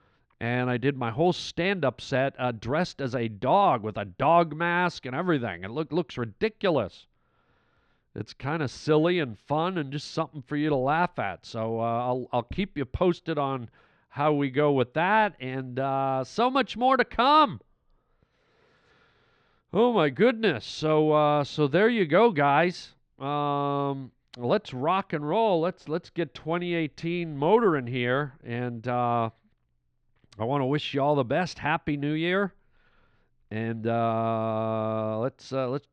And I did my whole stand up set uh, dressed as a dog with a dog mask and everything. It look looks ridiculous. It's kind of silly and fun and just something for you to laugh at. So uh, I'll, I'll keep you posted on how we go with that. And uh, so much more to come. Oh my goodness so uh, so there you go guys. Um, let's rock and roll let's let's get 2018 motor in here and uh, I want to wish you all the best. Happy New year and uh, let's uh, let's